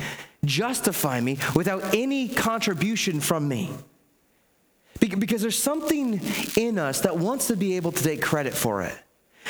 justify me without any contribution from me. Be- because there's something in us that wants to be able to take credit for it